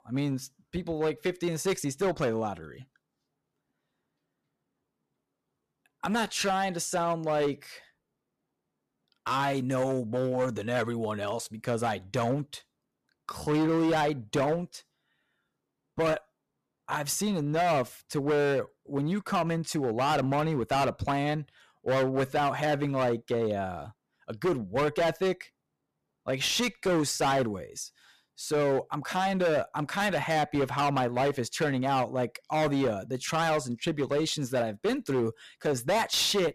I mean, people like 50 and 60 still play the lottery. I'm not trying to sound like I know more than everyone else because I don't. Clearly, I don't. But I've seen enough to where when you come into a lot of money without a plan or without having like a uh, a good work ethic. Like shit goes sideways. So I'm kinda I'm kinda happy of how my life is turning out, like all the uh, the trials and tribulations that I've been through, cause that shit